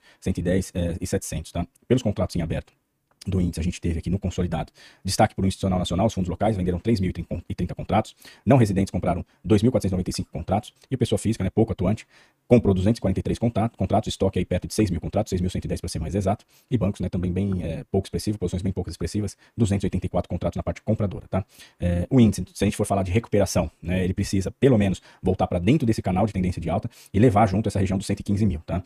e é, e 700, tá? Pelos contratos em aberto do índice, a gente teve aqui no consolidado destaque por um institucional nacional, os fundos locais venderam 3.030 contratos. Não residentes compraram 2.495 contratos e o pessoa física, né, pouco atuante, comprou 243 contato, contratos, estoque aí perto de mil contratos, 6.110 para ser mais exato. E bancos né, também bem é, pouco expressivo, posições bem poucas expressivas, 284 contratos na parte compradora, tá? É, o índice, se a gente for falar de recuperação, né, ele precisa pelo menos voltar para dentro desse canal de tendência de alta e levar junto essa região dos 115 mil, tá?